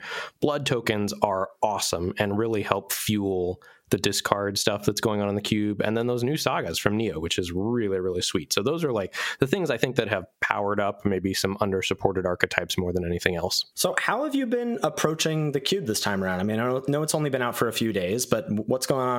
Blood tokens are awesome and really help fuel the discard stuff that's going on in the cube, and then those new sagas from Neo, which is really, really sweet. So, those are like the things I think that have powered up maybe some under supported archetypes more than anything else. So, how have you been approaching the cube this time around? I mean, I know it's only been out for a few days, but what's going